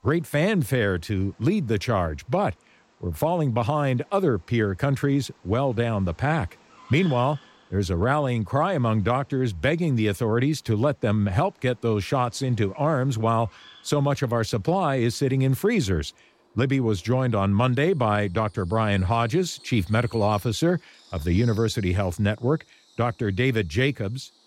Great fanfare to lead the charge, but we're falling behind other peer countries well down the pack. Meanwhile, there's a rallying cry among doctors begging the authorities to let them help get those shots into arms while so much of our supply is sitting in freezers. Libby was joined on Monday by Dr. Brian Hodges, Chief Medical Officer of the University Health Network, Dr. David Jacobs,